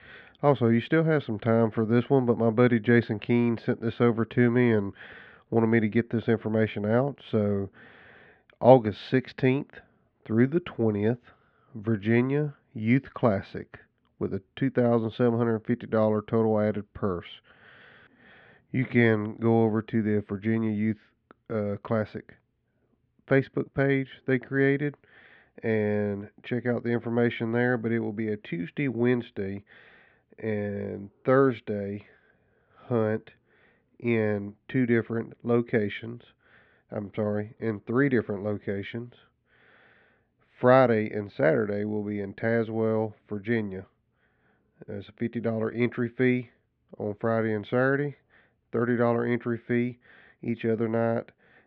Also, you still have some time for this one, but my buddy Jason Keane sent this over to me and wanted me to get this information out. So, August 16th. Through the 20th Virginia Youth Classic with a $2,750 total added purse. You can go over to the Virginia Youth uh, Classic Facebook page they created and check out the information there. But it will be a Tuesday, Wednesday, and Thursday hunt in two different locations. I'm sorry, in three different locations. Friday and Saturday will be in Tazewell, Virginia. There's a $50 entry fee on Friday and Saturday, $30 entry fee each other night.